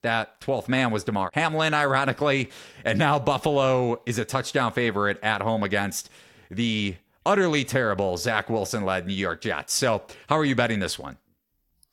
That twelfth man was Demar Hamlin, ironically, and now Buffalo is a touchdown favorite at home against the utterly terrible Zach Wilson led New York Jets. So, how are you betting this one?